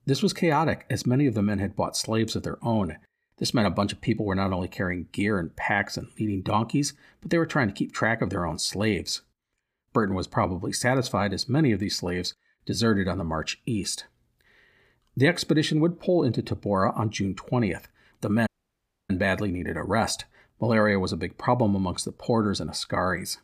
This was chaotic as many of the men had bought slaves of their own. This meant a bunch of people were not only carrying gear and packs and leading donkeys, but they were trying to keep track of their own slaves. Burton was probably satisfied as many of these slaves deserted on the march east. The expedition would pull into Tabora on June 20th. The men badly needed a rest. Malaria was a big problem amongst the porters and askaris.